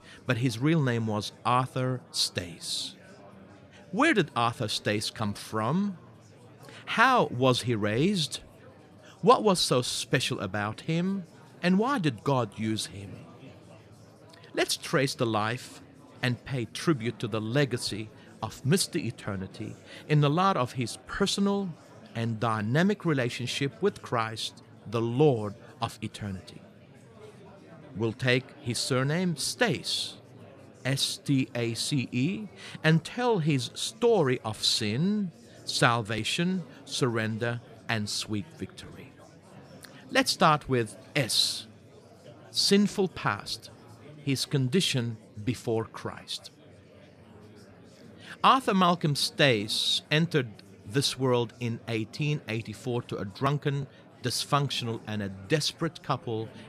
but his real name was Arthur Stace. Where did Arthur Stace come from? How was he raised? What was so special about him? And why did God use him? Let's trace the life and pay tribute to the legacy of Mr. Eternity in the light of his personal and dynamic relationship with Christ, the Lord of Eternity. We'll take his surname, Stace, S T A C E, and tell his story of sin. Salvation, surrender, and sweet victory. Let's start with S. Sinful Past His Condition Before Christ. Arthur Malcolm Stace entered this world in 1884 to a drunken, dysfunctional, and a desperate couple